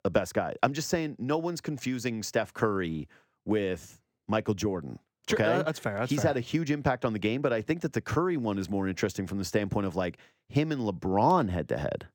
The best guy. I'm just saying, no one's confusing Steph Curry with Michael Jordan. Okay, uh, that's fair. That's He's fair. had a huge impact on the game, but I think that the Curry one is more interesting from the standpoint of like him and LeBron head to head.